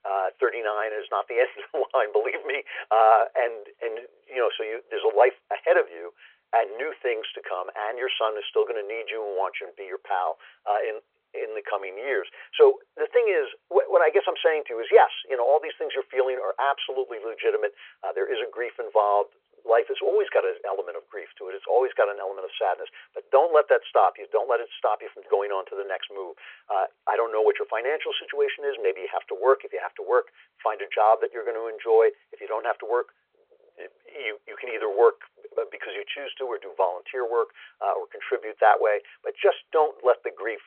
uh, 39 is not the end of the line believe me uh, and and you know so you there's a life ahead of you and new things to come and your son is still going to need you and want you and be your pal uh, In in the coming years. So, the thing is, what I guess I'm saying to you is yes, you know, all these things you're feeling are absolutely legitimate. Uh, there is a grief involved. Life has always got an element of grief to it, it's always got an element of sadness, but don't let that stop you. Don't let it stop you from going on to the next move. Uh, I don't know what your financial situation is. Maybe you have to work. If you have to work, find a job that you're going to enjoy. If you don't have to work, you you can either work because you choose to or do volunteer work uh, or contribute that way but just don't let the grief